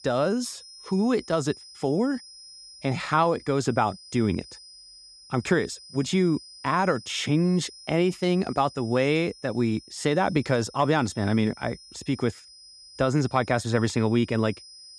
does who it does it for and how it goes about doing it i'm curious would you add or change anything about the way that we say that because i'll be honest man i mean i speak with dozens of podcasters every single week and like